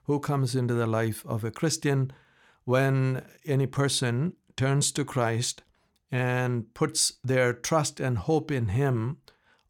who comes into the life of a Christian when any person turns to Christ and puts their trust and hope in Him